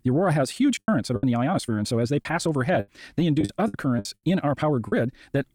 The aurora has huge currents that are in the ionosphere. And so, as they pass overhead, they induce other currents in our power grid that